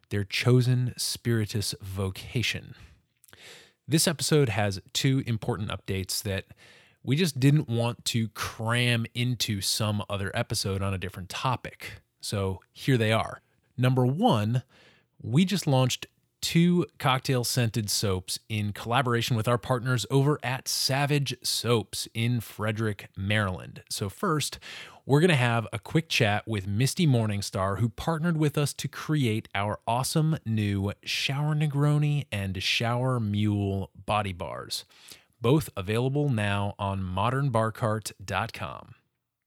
their chosen spiritus vocation. This episode has two important updates that we just didn't want to cram into some other episode on a different topic. So here they are. Number one, we just launched. Two cocktail scented soaps in collaboration with our partners over at Savage Soaps in Frederick, Maryland. So, first, we're going to have a quick chat with Misty Morningstar, who partnered with us to create our awesome new Shower Negroni and Shower Mule body bars, both available now on modernbarcart.com.